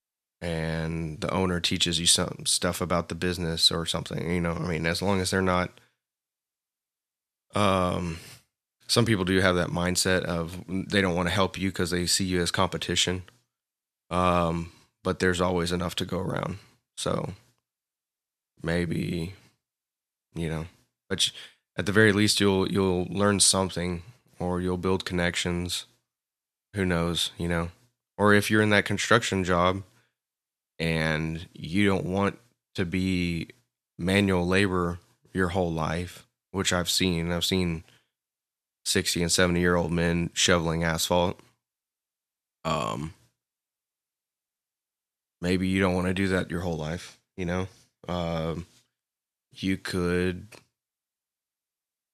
and the owner teaches you some stuff about the business or something. You know, I mean, as long as they're not, um, some people do have that mindset of they don't want to help you because they see you as competition, um, but there's always enough to go around, so maybe you know but at the very least you'll you'll learn something or you'll build connections who knows you know or if you're in that construction job and you don't want to be manual labor your whole life which i've seen i've seen 60 and 70 year old men shoveling asphalt um maybe you don't want to do that your whole life you know um uh, you could